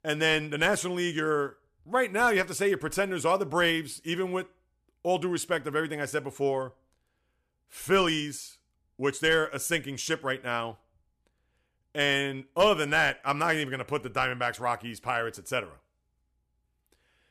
And then the National League, you're right now, you have to say your pretenders are the Braves, even with all due respect of everything I said before. Phillies, which they're a sinking ship right now. And other than that, I'm not even going to put the Diamondbacks, Rockies, Pirates, etc.